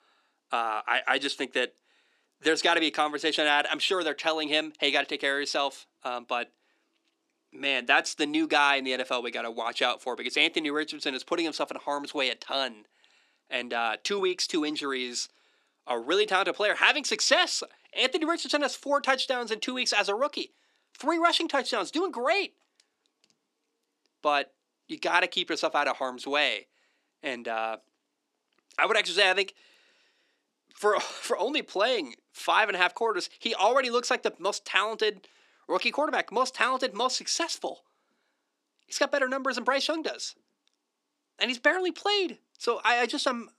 I, I just think that there's got to be a conversation i i'm sure they're telling him hey you got to take care of yourself um, but Man, that's the new guy in the NFL we got to watch out for because Anthony Richardson is putting himself in harm's way a ton. And uh, two weeks, two injuries, a really talented player having success. Anthony Richardson has four touchdowns in two weeks as a rookie, three rushing touchdowns, doing great. But you got to keep yourself out of harm's way, and uh, I would actually say I think for for only playing five and a half quarters, he already looks like the most talented. Rookie quarterback, most talented, most successful. He's got better numbers than Bryce Young does, and he's barely played. So I, I just I'm,